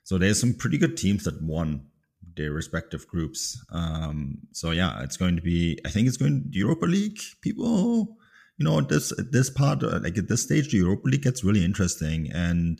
so there's some pretty good teams that won their respective groups um, so yeah it's going to be i think it's going to europa league people you know this this part like at this stage the europa league gets really interesting and